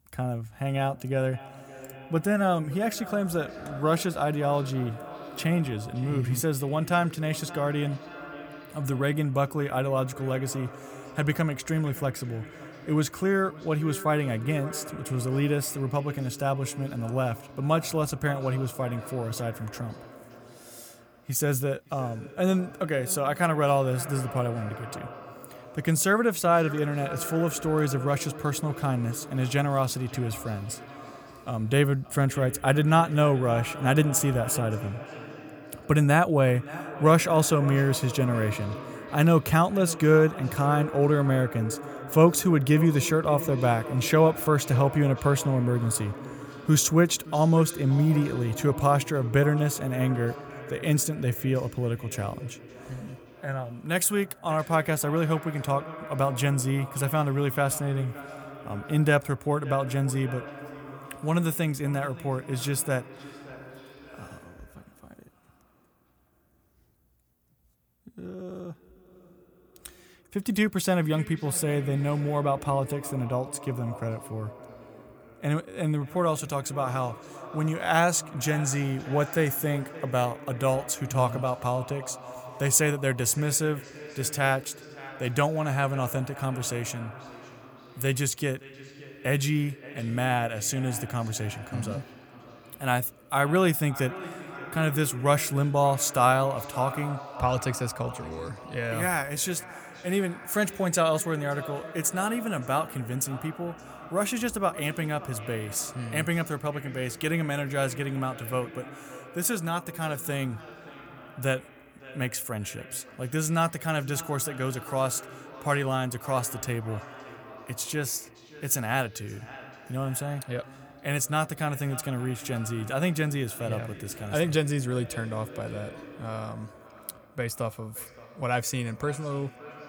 kind of hang out together but then um, he actually claims that russia's ideology changes and moves mm-hmm. he says the one-time tenacious guardian of the reagan-buckley ideological legacy had become extremely flexible it was clear what he was fighting against, which was elitist, the Republican establishment, and the left. But much less apparent what he was fighting for, aside from Trump. He says that, um, and then okay. So I kind of read all this. This is the part I wanted to get to. The conservative side of the internet is full of stories of Rush's personal kindness and his generosity to his friends. Um, David French writes, "I did not know Rush, and I didn't see that side of him. But in that way." Rush also mirrors his generation. I know countless good and kind older Americans, folks who would give you the shirt off their back and show up first to help you in a personal emergency, who switched almost immediately to a posture of bitterness and anger the instant they feel a political challenge. Mm-hmm. And um, next week on our podcast, I really hope we can talk about Gen Z because I found a really fascinating, um, in depth report about Gen Z. But one of the things in that report is just that. Uh, Uh 52% of young people say they know more about politics than adults give them credit for. And and the report also talks about how when you ask Gen Z what they think about adults who talk mm-hmm. about politics, they say that they're dismissive, detached, they don't want to have an authentic conversation. They just get edgy and mad as soon as the conversation comes mm-hmm. up. And I th- I really think that Kind of this Rush Limbaugh style of talking politics as culture war. Yeah, yeah, it's just, and even French points out elsewhere in the article, it's not even about convincing people. Rush is just about amping up his base, hmm. amping up the Republican base, getting them energized, getting them out to vote. But this is not the kind of thing that makes friendships. Like this is not the kind of discourse that goes across party lines, across the table. It's just, it's an attitude. You know what I'm saying? Yeah. And it's not the kind of thing that's going to reach Gen Z. I think Gen Z is fed yeah. up with this kind of stuff. I think stuff. Gen Z is really turned off by that um, based off of what I've seen in personal